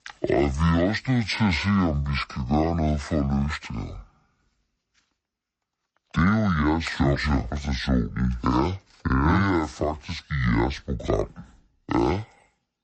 Og er vi er også nødt til at se, om vi skal gøre noget for at løse det her. Det er jo jeres stationen. Ja, ja. Det er faktisk i jeres program. Ja.